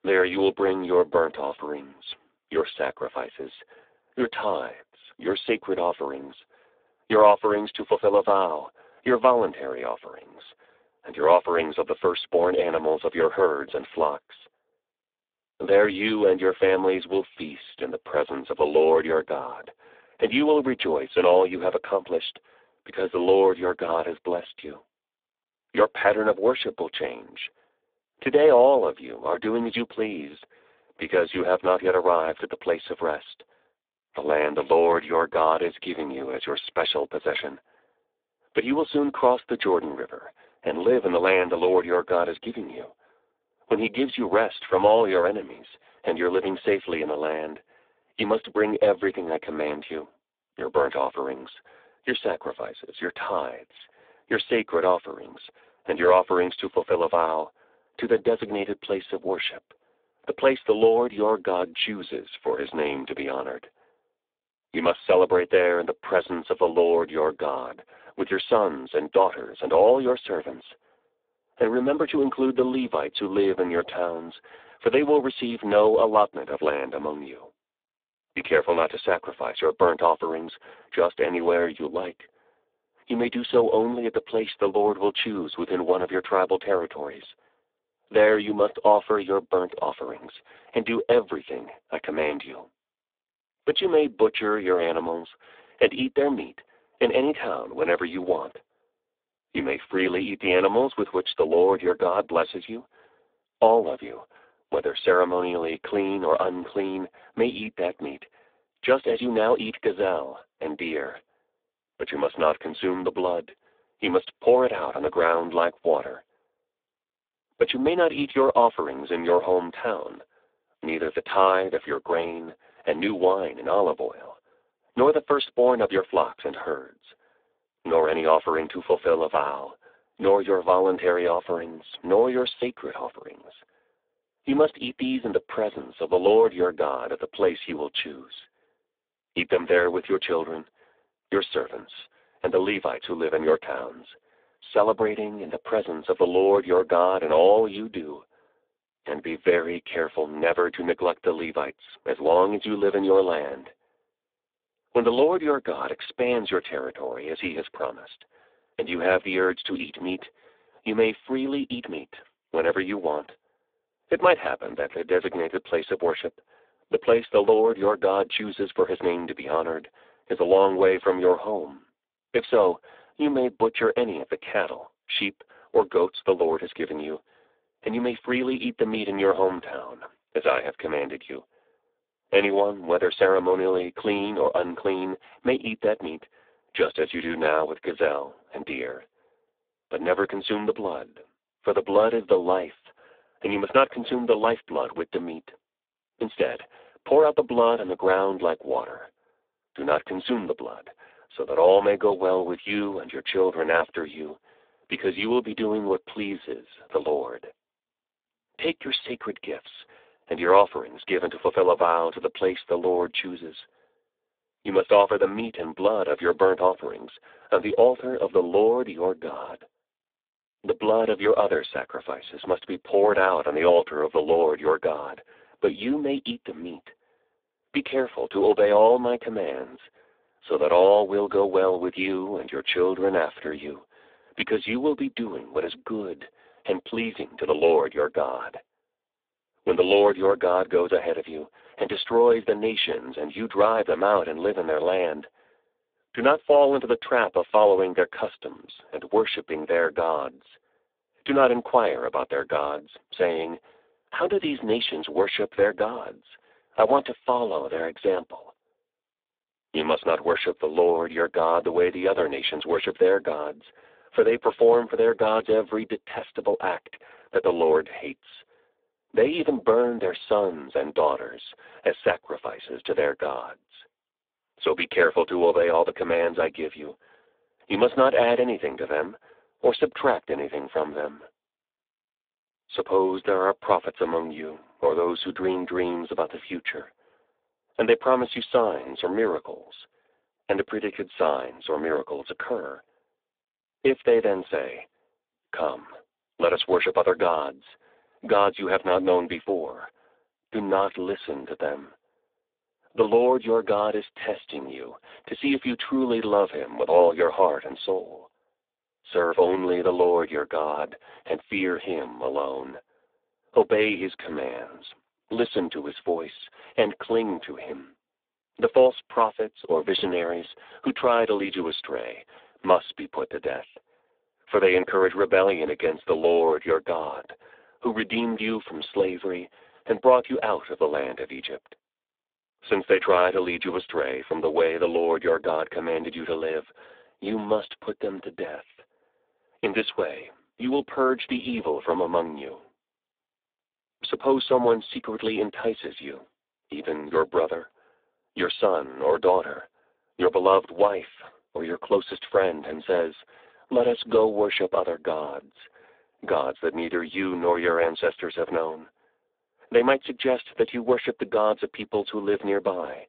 There you will bring your burnt offerings. Your sacrifices, your tithes, your sacred offerings, your offerings to fulfill a vow, your voluntary offerings, and your offerings of the firstborn animals of your herds and flocks. There you and your families will feast in the presence of the Lord your God, and you will rejoice in all you have accomplished because the Lord your God has blessed you. Your pattern of worship will change. Today all of you are doing as you please. Because you have not yet arrived at the place of rest, the land the Lord your God is giving you as your special possession. But you will soon cross the Jordan River and live in the land the Lord your God is giving you. When he gives you rest from all your enemies and you're living safely in the land, you must bring everything I command you, your burnt offerings, your sacrifices, your tithes, your sacred offerings, and your offerings to fulfill a vow, to the designated place of worship. The place the Lord your God chooses for his name to be honored. You must celebrate there in the presence of the Lord your God, with your sons and daughters and all your servants. And remember to include the Levites who live in your towns, for they will receive no allotment of land among you. Be careful not to sacrifice your burnt offerings just anywhere you like. You may do so only at the place the Lord will choose within one of your tribal territories. There you must offer your burnt offerings and do everything I command you. But you may butcher your animals and eat their meat in any town whenever you want. You may freely eat the animals with which the Lord your God blesses you. All of you, whether ceremonially clean or unclean, may eat that meat, just as you now eat gazelle and deer. But you must not consume the blood. You must pour it out on the ground like water but you may not eat your offerings in your home town neither the tithe of your grain and new wine and olive oil nor the firstborn of your flocks and herds nor any offering to fulfil a vow nor your voluntary offerings nor your sacred offerings you must eat these in the presence of the lord your god at the place he will choose eat them there with your children your servants and the levites who live in your towns Celebrating in the presence of the Lord your God in all you do, and be very careful never to neglect the Levites as long as you live in your land. When the Lord your God expands your territory as he has promised, and you have the urge to eat meat, you may freely eat meat whenever you want. It might happen that the designated place of worship, the place the Lord your God chooses for his name to be honored, is a long way from your home. If so, you may butcher any of the cattle, sheep, or goats the Lord has given you, and you may freely eat the meat in your hometown, as I have commanded you. Anyone, whether ceremonially clean or unclean, may eat that meat, just as you do now with gazelle and deer. But never consume the blood, for the blood is the life, and you must not consume the life blood with the meat. Instead, pour out the blood on the ground like water. Do not consume the blood. So that all may go well with you and your children after you, because you will be doing what pleases the Lord. Take your sacred gifts and your offerings given to fulfill a vow to the place the Lord chooses. You must offer the meat and blood of your burnt offerings on the altar of the Lord your God. The blood of your other sacrifices must be poured out on the altar of the Lord your God, but you may eat the meat. Be careful to obey all my commands so that all will go well with you and your children after you, because you will be doing what is good and pleasing to the Lord your God. When the Lord your God goes ahead of you and destroys the nations and you drive them out and live in their land, do not fall into the trap of following their customs and worshiping their gods. Do not inquire about their gods, saying, How do these nations worship their gods? I want to follow their example. You must not worship the Lord your God the way the other nations worship their gods, for they perform for their gods every detestable act that the Lord hates. They even burn their sons and daughters as sacrifices to their gods. So be careful to obey all the commands I give you. You must not add anything to them or subtract anything from them. Suppose there are prophets among you or those who dream dreams about the future and they promise you signs or miracles, and the predicted signs or miracles occur. If they then say, Come, let us worship other gods, gods you have not known before, do not listen to them. The Lord your God is testing you to see if you truly love him with all your heart and soul. Serve only the Lord your God and fear him alone. Obey his commands. Listen to his voice and cling to him. The false prophets or visionaries who try to lead you astray must be put to death, for they encourage rebellion against the Lord your God, who redeemed you from slavery and brought you out of the land of Egypt. Since they try to lead you astray from the way the Lord your God commanded you to live, you must put them to death. In this way you will purge the evil from among you. Suppose someone secretly entices you, even your brother, your son or daughter, your beloved wife, or your closest friend, and says, Let us go worship other gods, gods that neither you nor your ancestors have known. They might suggest that you worship the gods of peoples who live nearby,